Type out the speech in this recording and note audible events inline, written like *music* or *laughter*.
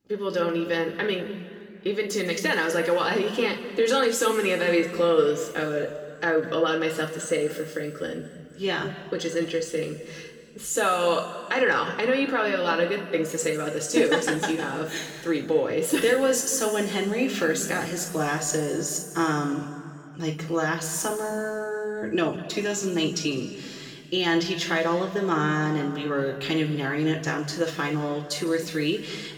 people don't even. I mean, even to an extent, I was like, "Well, he can't." There's only so many of Evie's clothes I would i allowed myself to save for franklin yeah which is interesting so i don't know i know you probably have a lot of good things to say about this too *laughs* since you have three boys there was so when henry first got his glasses um like last summer no 2019 and he tried all of them on and we were kind of narrowing it down to the final two or three